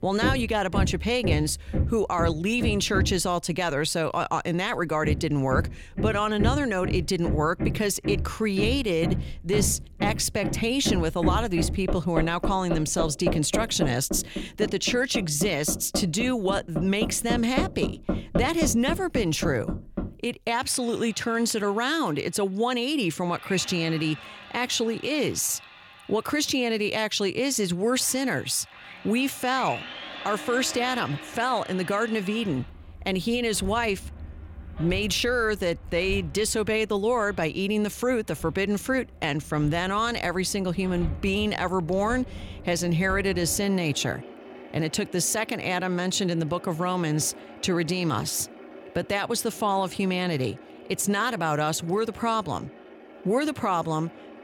well, now you got a bunch of pagans who are leaving churches altogether. So, uh, in that regard, it didn't work. But on another note, it didn't work because it created this expectation with a lot of these people who are now calling themselves deconstructionists that the church exists to do what makes them happy. That has never been true. It absolutely turns it around. It's a 180 from what Christianity actually is. What Christianity actually is is we're sinners. We fell. Our first Adam fell in the Garden of Eden, and he and his wife made sure that they disobeyed the Lord by eating the fruit, the forbidden fruit. And from then on, every single human being ever born has inherited a sin nature. And it took the second Adam mentioned in the book of Romans to redeem us. But that was the fall of humanity. It's not about us. We're the problem. We're the problem.